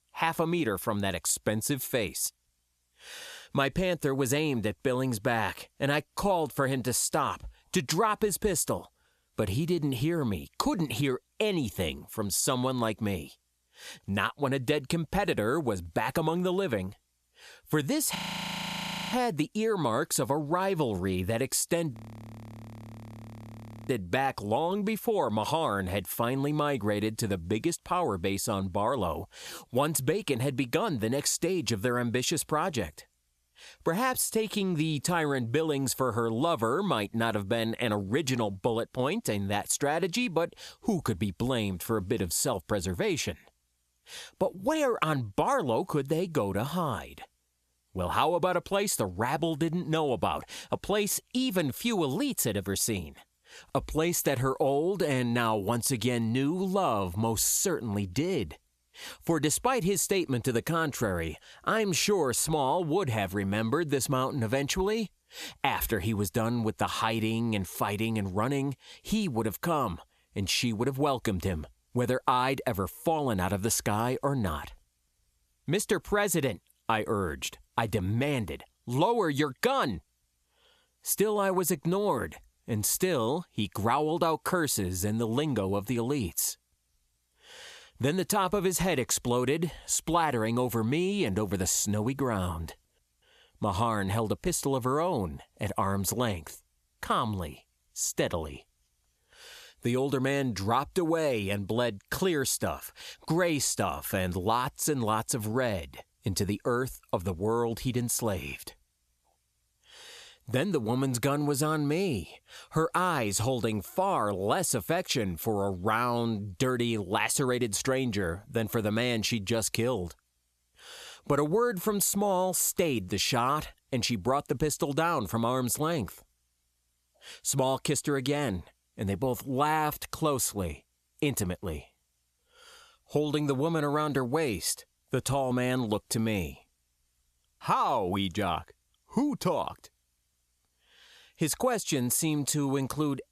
half a meter from that expensive face. My panther was aimed at Billings' back, and I called for him to stop, to drop his pistol, but he didn't hear me, couldn't hear anything from someone like me not when a dead competitor was back among the living. For this had the earmarks of a rivalry that extended back long before Maharn had finally migrated to the biggest power base on Barlow, once Bacon had begun the next stage of their ambitious project. Perhaps taking the tyrant Billings for her lover might not have been an original bullet point in that strategy, but who could be blamed for a bit of self preservation? But where on Barlow could they go to hide? Well, how about a place the rabble didn't know about? A place even few elites had ever seen? A place that her old and now once again new love most certainly did? For despite his statement to the contrary, I'm sure Small would have remembered this mountain eventually. After he was done with the hiding and fighting and running, he would have come and she would have welcomed him whether I'd ever fallen out of the sky or not. "Mr. President," I urged, I demanded, "lower your gun." Still I was ignored, and still he growled out curses in the lingo of the elites. Then the top of his head exploded, splattering over me and over the snowy ground. Maharn held a pistol of her own at arm's length, calmly, steadily. The older man dropped away and bled clear stuff, gray stuff, and lots and lots of red into the earth of the world he'd enslaved. Then the woman's gun was on me, her eyes holding far less affection for a round, dirty, lacerated stranger than for the man she'd just killed. But a word from Small stayed the shot, and she brought the pistol down from arm's length. Small kissed her again and they both laughed closely intimately holding the woman around her waist the tall man looked to me how wee who talked his question seemed to include